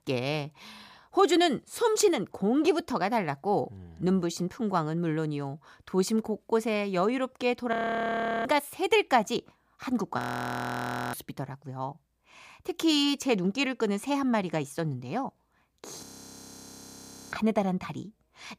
호주는 숨쉬는 공기부터가 달랐고 눈부신 풍광은 물론이요 도심 곳곳에 여유롭게 돌아다니는 온갖 새들까지 한국과는 모습이더라고요. 특히 제 눈길을 끄는 새한 마리가 있었는데요. 기다란 가느다란 다리,